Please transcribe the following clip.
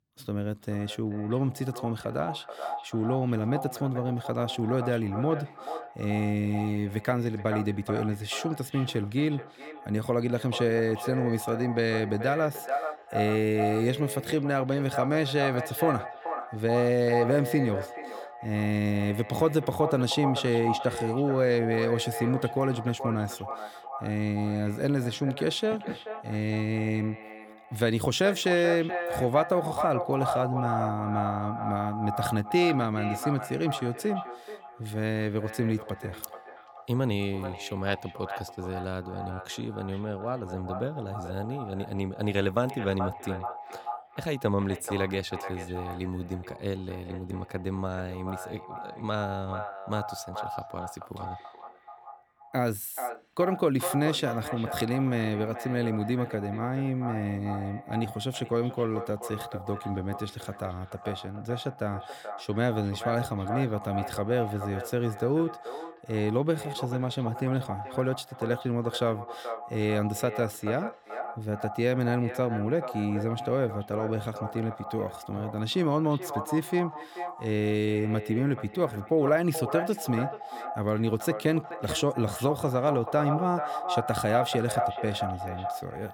אומרת uh, שהוא לא ממציא את עצמו מחדש שהוא לא מלמד את עצמו דברים מחדש שהוא לא יודע ללמוד uh, וכאן זה בא לידי ביטוי אין לזה שום תסמין של גיל אני יכול להגיד לכם שאצלנו במשרדים בדאלאס uh, יש מפתחים בני 45 uh, וצפונה ו- והם סיניורס. ופחות זה פחות אנשים שהשתחררו או שסיימו את הקולג' בני 18 אז אין לזה שום קשר ואני חושב שחובת ההוכחה על כל אחד מהמתכנתים מה, מה, המהנדסים מה הצעירים שיוצאים ורוצים להתפתח. אם אני שומע את הפודקאסט הזה אלעד ואני מקשיב ואני אומר וואלה זה מדבר עליי זה אני אני אני, אני רלוונטי ואני מתאים. איך היית ממליץ לי לגשת לזה לימודים כאלה לימודים אקדמיים ניס... מה מה ה שלך פה על הסיפור הזה? אז קודם כל לפני שאנחנו מתחילים אה, ורצים ללימודים אקדמיים אה, אני חושב שקודם כל אתה צריך לבדוק אם באמת יש לך את הפשן זה שאתה שומע וזה נשמע לך מגניב אתה מתחבר וזה יוצר הזדהות אה, לא בהכרח שזה מה שמתאים לך יכול להיות שאתה תלך ללמוד עכשיו אה, הנדסת תעשייה. ואתה תהיה מנהל מוצר מעולה כי זה מה שאתה אוהב ואתה לא בהכרח מתאים לפיתוח זאת אומרת אנשים מאוד מאוד ספציפיים אה, מתאימים לפיתוח ופה אולי אני סותר את עצמי אבל אני רוצה כן לחשוב, לחזור חזרה לאותה אמרה שאתה חייב שיהיה לך את הפשן הזה המקצוע